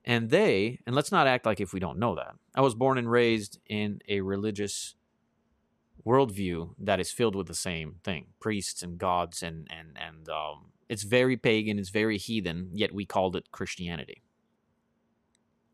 And they, and let's not act like if we don't know that. I was born and raised in a religious worldview that is filled with the same thing: priests and gods, and and and um, it's very pagan, it's very heathen. Yet we called it Christianity.